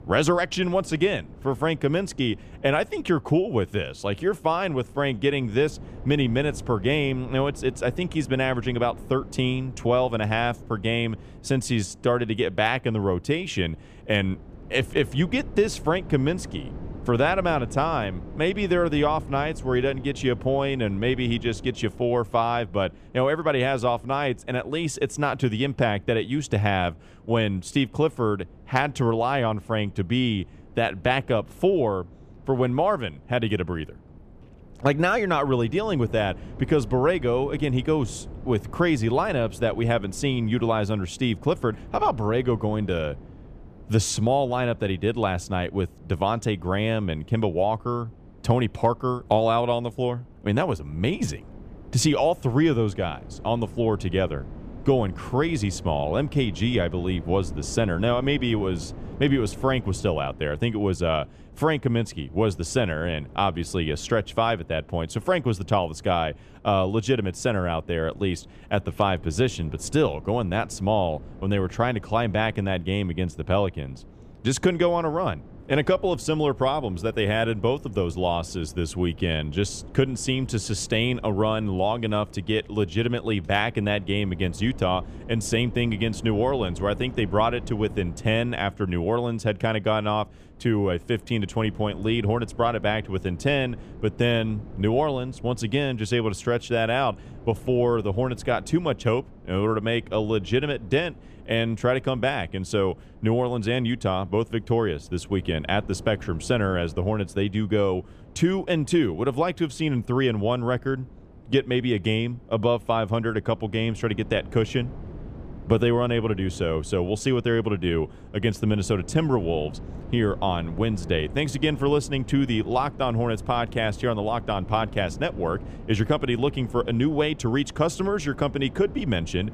Resurrection once again for Frank Kaminsky. And I think you're cool with this. Like, you're fine with Frank getting this many minutes per game. You know, it's, it's, I think he's been averaging about 13, 12 and a half per game since he's started to get back in the rotation. And if, if you get this Frank Kaminsky, for that amount of time maybe there are the off nights where he doesn't get you a point and maybe he just gets you four or five but you know everybody has off nights and at least it's not to the impact that it used to have when Steve Clifford had to rely on Frank to be that backup four for when Marvin had to get a breather like now you're not really dealing with that because Borrego again he goes with crazy lineups that we haven't seen utilized under Steve Clifford how about Borrego going to the small lineup that he did last night with devonte graham and kimba walker tony parker all out on the floor i mean that was amazing to see all three of those guys on the floor together Going crazy small. MKG, I believe, was the center. Now maybe it was maybe it was Frank was still out there. I think it was uh, Frank Kaminsky was the center, and obviously a stretch five at that point. So Frank was the tallest guy, uh, legitimate center out there, at least at the five position. But still going that small when they were trying to climb back in that game against the Pelicans, just couldn't go on a run. And a couple of similar problems that they had in both of those losses this weekend. Just couldn't seem to sustain a run long enough to get legitimately back in that game against Utah. And same thing against New Orleans, where I think they brought it to within 10 after New Orleans had kind of gotten off to a 15 to 20 point lead hornets brought it back to within 10 but then new orleans once again just able to stretch that out before the hornets got too much hope in order to make a legitimate dent and try to come back and so new orleans and utah both victorious this weekend at the spectrum center as the hornets they do go two and two would have liked to have seen a three and one record get maybe a game above 500 a couple games try to get that cushion but they were unable to do so so we'll see what they're able to do against the minnesota timberwolves here on Wednesday. Thanks again for listening to the Locked on Hornets podcast here on the Locked on Podcast Network. Is your company looking for a new way to reach customers? Your company could be mentioned